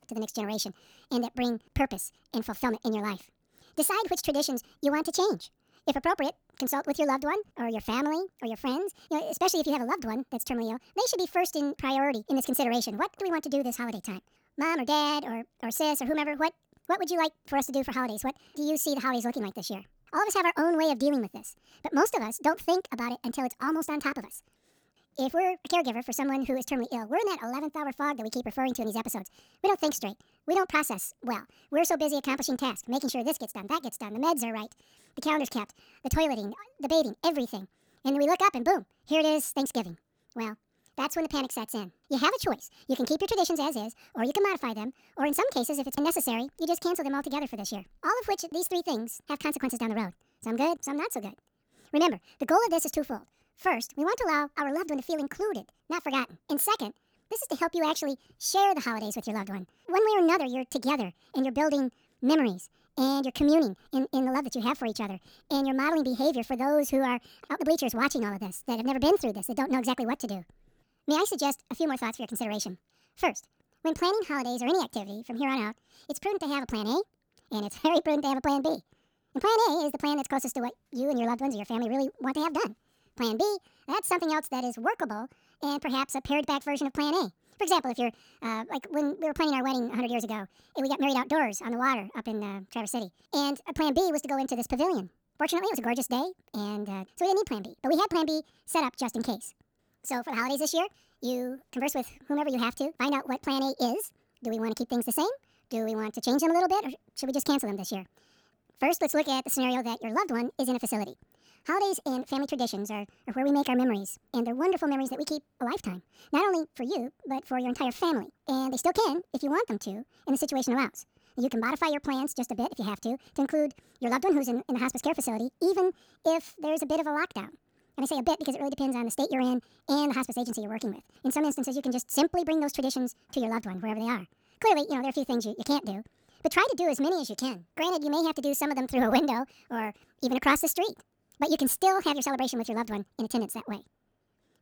to the next generation and that bring purpose and fulfillment in your life. Decide which traditions. You want to change. If appropriate, consult with your loved one or your family or your friends. You know, especially if you have a loved one that's terminally ill, they should be first in priority in this consideration. What do we want to do this holiday time? Mom or dad or or sis or whomever, what what would you like for us to do for holidays? What do you see the holidays looking like this year? All of us have our own way of dealing with this. But most of us don't think about it until it's almost on top of us. If we're a caregiver for someone who is terminally ill, we're in that 11th hour fog that we keep referring to in these episodes. We don't think straight. We don't process well. We're so busy accomplishing tasks, making sure this gets done, that gets done, the meds are right, the calendars kept, the toileting, the bathing, everything. And then we look up and boom here it is thanksgiving well that's when the panic sets in you have a choice you can keep your traditions as is or you can modify them or in some cases if it's. necessary you just cancel them altogether for this year all of which these three things have consequences down the road some good some not so good remember the goal of this is twofold first we want to allow our loved one to feel included not forgotten and second this is to help you actually share the holidays with your loved one one way or another you're together and you're building memories and you're communing in, in the love that you have for each other and you're modeling behavior for those who are out the bleachers watching all of this that have never been through this that don't know exactly what to do may i suggest a few more thoughts for your consideration first when planning holidays or any activity from here on out it's prudent to have a plan a and it's very prudent to have a plan b and plan a is the plan that's closest to what you and your loved ones or your family really want to have done plan b that's something else that is workable and perhaps a pared back version of plan a for example if you're uh, like when we were planning our wedding 100 years ago, it, we got married outdoors on the water up in uh, Traverse City. And a plan B was to go into this pavilion. Fortunately, it was a gorgeous day. And uh, so we didn't need plan B, but we had plan B set up just in case. So for the holidays this year, you converse with whomever you have to find out what plan A is. Do we want to keep things the same? Do we want to change them a little bit or should we just cancel them this year? First, let's look at the scenario that your loved one is in a facility. Holidays and family traditions are, are where we make our memories, and they're wonderful memories that we keep a lifetime, not only for you, but for your entire family. And they still can if you want them to, and the situation allows. You can modify your plans just a bit if you have to, to include your loved one who's in, in the hospice care facility, even if there's a bit of a lockdown. And I say a bit because it really depends on the state you're in and the hospice agency you're working with. In some instances, you can just simply bring those traditions to your loved one, wherever they are. Clearly, you know, there are a few things you, you can't do, but try to do as many as you can. Granted, you may have to do some of them through a window or even across the street, but you can still have your celebration with your loved one in attendance that way.